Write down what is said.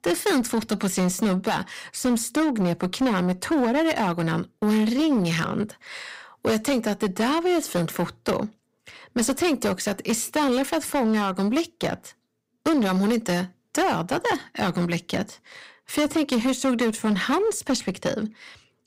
foto på sin snubbe som stod ner på knä med tårar i ögonen och en ring i hand. Och jag tänkte att det där var ju ett fint foto. Men så tänkte jag också att istället för att fånga ögonblicket, undrar om hon inte dödade ögonblicket. För jag tänker, hur såg det ut från hans perspektiv?